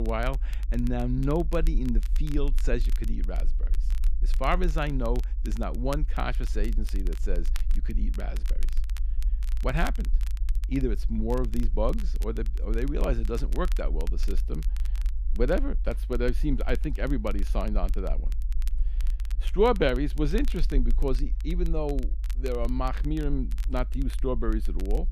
while, and now nobody in the field says you could eat raspberries. As far as I know, there's not one conscious agency that says you could eat raspberries. What happened? Either it's more of these bugs, or they, or they realize it doesn't work that well, the system. Whatever, that's what it seems. I think everybody signed on to that one. Strawberries was interesting, because even though there are Mahmirim not to use strawberries at all,